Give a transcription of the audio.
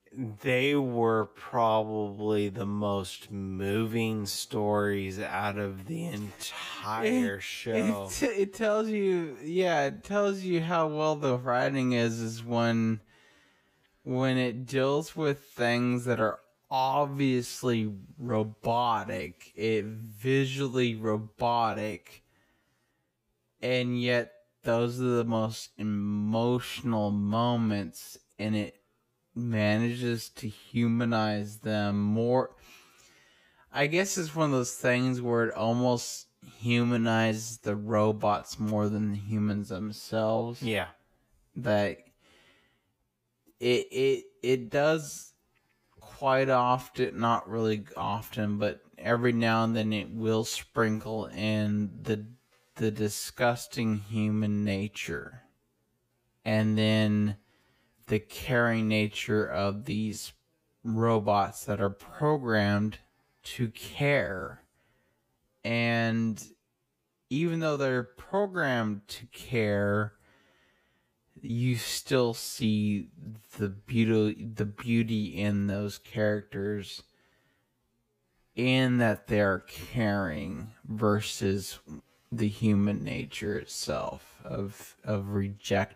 they were probably the most moving stories out of the entire show. It, it, t- it tells you, yeah, it tells you how well the writing is is when, when it deals with things that are obviously robotic, it visually robotic, and yet those are the most emotional moments, and it manages to humanize them more. I guess it's one of those things where it almost humanizes the robots more than the humans themselves. Yeah, that it it it does. Quite often, not really often, but every now and then it will sprinkle in the the disgusting human nature, and then the caring nature of these robots that are programmed to care, and even though they're programmed to care, you still see the beauty the beauty in those characters, in that they are caring versus the human nature itself of of